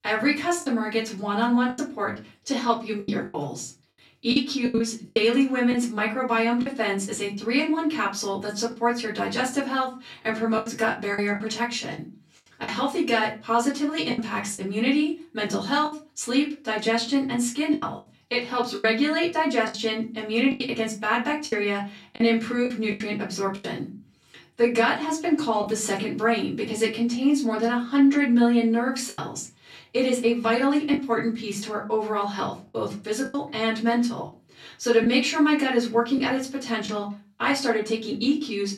every customer gets one on one support to help you meet your goals. EQ's Daily Women's Microbiome Defense is a three in one capsule that supports your digestive health and promotes gut barrier protection. A healthy gut positively impacts immunity, mental health, sleep, digestion, and skin health. It helps regulate digestion, immunity against bad bacteria, and improve nutrient absorption. The gut has been called the second brain because it contains more than 100 million nerve cells. It is a vitally important piece to our overall health, both physical and mental. So, to make sure my gut is working at its potential, I started taking EQ's